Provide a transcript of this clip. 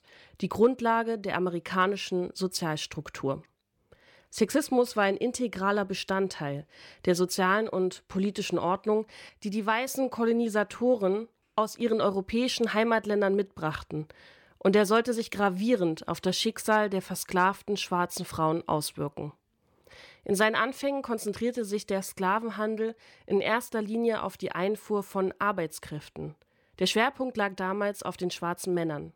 die Grundlage der amerikanischen Sozialstruktur. Sexismus war ein integraler Bestandteil der sozialen und politischen Ordnung, die die weißen Kolonisatoren aus ihren europäischen Heimatländern mitbrachten, und er sollte sich gravierend auf das Schicksal der versklavten schwarzen Frauen auswirken. In seinen Anfängen konzentrierte sich der Sklavenhandel in erster Linie auf die Einfuhr von Arbeitskräften, der Schwerpunkt lag damals auf den schwarzen Männern.